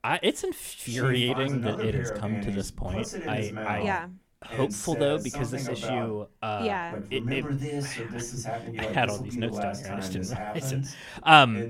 i it's infuriating that it has come to this point i i yeah Hopeful though, because this issue, uh, yeah, it. it I had all these notes down here, I just didn't realize it. Um,